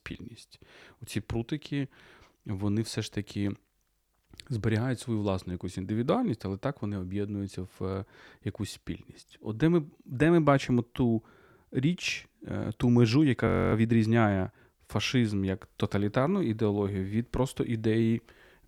Оці прутики, вони все ж таки зберігають свою власну якусь індивідуальність, але так вони об'єднуються в якусь спільність. От де, ми, де ми бачимо ту? Річ, ту межу, яка відрізняє фашизм як тоталітарну ідеологію від просто ідеї